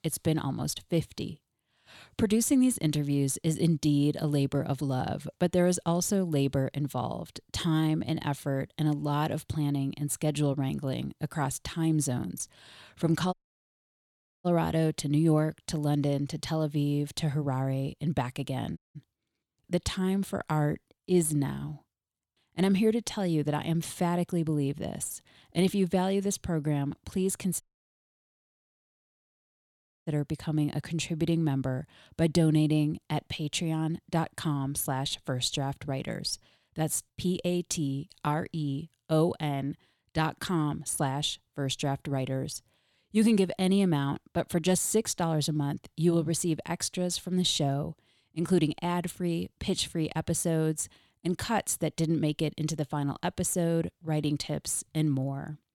it's been almost 50. Producing these interviews is indeed a labor of love, but there is also labor involved, time and effort and a lot of planning and schedule wrangling across time zones, from Colorado to New York to London to Tel Aviv to Harare and back again. The time for art is now and i'm here to tell you that i emphatically believe this and if you value this program please consider becoming a contributing member by donating at patreon.com slash first draft writers that's p-a-t-r-e-o-n dot com slash first draft writers you can give any amount but for just $6 a month you will receive extras from the show including ad-free pitch-free episodes and cuts that didn't make it into the final episode, writing tips, and more.